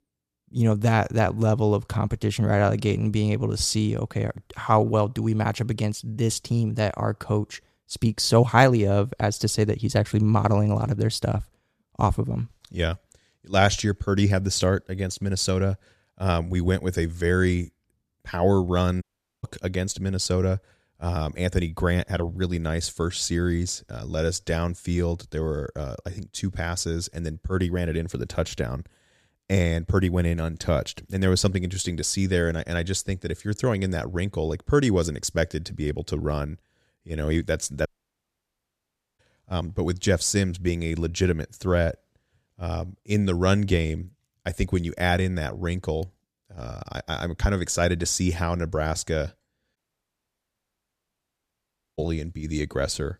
you know that that level of competition right out of the gate, and being able to see, okay, how well do we match up against this team that our coach speaks so highly of, as to say that he's actually modeling a lot of their stuff off of them. Yeah, last year Purdy had the start against Minnesota. Um, we went with a very power run look against Minnesota. Um, Anthony Grant had a really nice first series, uh, led us downfield. There were uh, I think two passes, and then Purdy ran it in for the touchdown. And Purdy went in untouched, and there was something interesting to see there. And I and I just think that if you're throwing in that wrinkle, like Purdy wasn't expected to be able to run, you know, he, that's that's Um, but with Jeff Sims being a legitimate threat um, in the run game, I think when you add in that wrinkle, uh, I, I'm kind of excited to see how Nebraska bully and be the aggressor